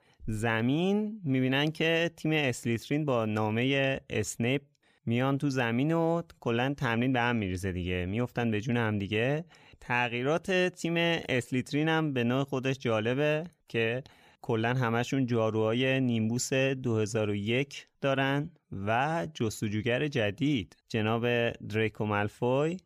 زمین میبینن که تیم اسلیترین با نامه اسنیپ میان تو زمین و کلا تمرین به هم میریزه دیگه میفتن به جون هم دیگه تغییرات تیم اسلیترین هم به نوع خودش جالبه که کلا همشون جاروهای نیمبوس 2001 دارن و جستجوگر جدید جناب دریک و ملفوی